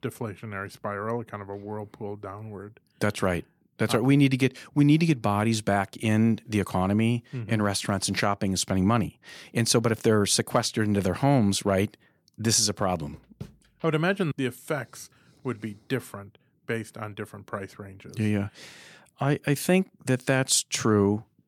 deflationary spiral, a kind of a whirlpool downward. That's right that's okay. right we need, to get, we need to get bodies back in the economy mm-hmm. in restaurants and shopping and spending money and so but if they're sequestered into their homes right this is a problem i would imagine the effects would be different based on different price ranges yeah, yeah. I, I think that that's true